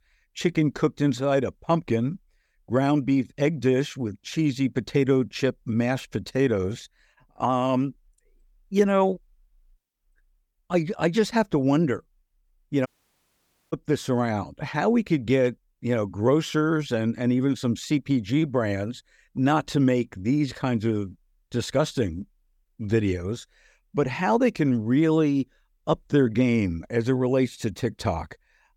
chicken cooked inside a pumpkin ground beef egg dish with cheesy potato chip mashed potatoes um you know i i just have to wonder you know flip this around how we could get you know grocers and and even some cpg brands not to make these kinds of disgusting videos but how they can really up their game as it relates to tiktok